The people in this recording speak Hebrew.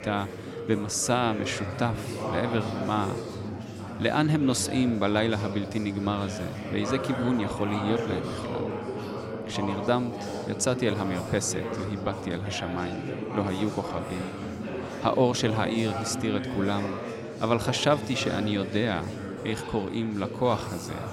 במסע משותף לעבר מה? לאן הם נוסעים בלילה הבלתי נגמר הזה, ואיזה כיוון יכול להיות להם בכלל? כשנרדמת, יצאתי אל המרפסת והיבטתי אל השמיים, לא היו כוכבים. האור של העיר הסתיר את כולם, אבל חשבתי שאני יודע איך קוראים לכוח הזה,